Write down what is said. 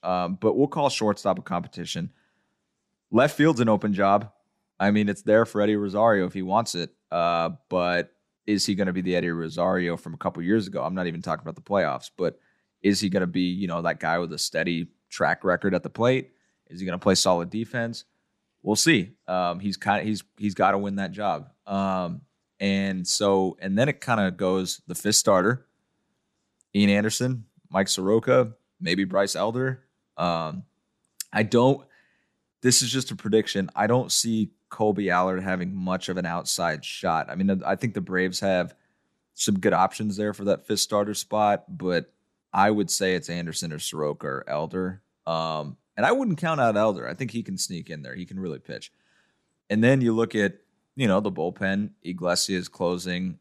Um, but we'll call shortstop a competition. Left field's an open job. I mean, it's there for Eddie Rosario if he wants it. Uh, but is he gonna be the Eddie Rosario from a couple years ago? I'm not even talking about the playoffs, but is he gonna be, you know, that guy with a steady track record at the plate? Is he gonna play solid defense? We'll see. Um, he's kinda he's he's gotta win that job. Um and so, and then it kind of goes the fifth starter, Ian Anderson, Mike Soroka, maybe Bryce Elder. Um, I don't this is just a prediction. I don't see Colby Allard having much of an outside shot. I mean, I think the Braves have some good options there for that fifth starter spot, but I would say it's Anderson or Soroka or Elder. Um, and I wouldn't count out Elder. I think he can sneak in there. He can really pitch. And then you look at you know the bullpen. Iglesias closing.